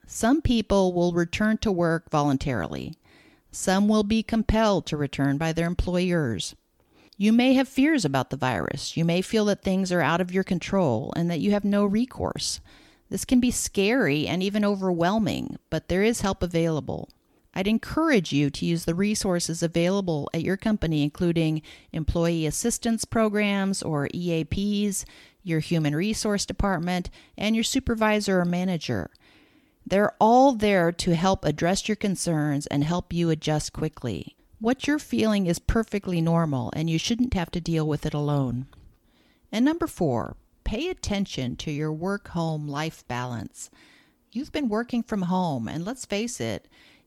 Some people will return to work voluntarily. Some will be compelled to return by their employers. You may have fears about the virus. You may feel that things are out of your control and that you have no recourse. This can be scary and even overwhelming, but there is help available. I'd encourage you to use the resources available at your company, including employee assistance programs or EAPs, your human resource department, and your supervisor or manager. They're all there to help address your concerns and help you adjust quickly. What you're feeling is perfectly normal and you shouldn't have to deal with it alone. And number four, pay attention to your work home life balance. You've been working from home and let's face it,